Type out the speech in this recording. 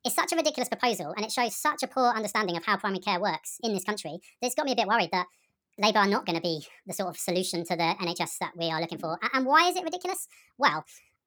it's such a ridiculous proposal and it shows such a poor understanding of how primary care works in this country that it's got me a bit worried that labor are not going to be the sort of solution to the nhs that we are looking for and why is it ridiculous well